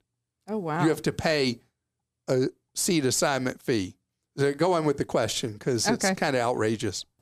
Oh, wow. You have to pay... a. Seat assignment fee? Go on with the question because it's okay. kind of outrageous.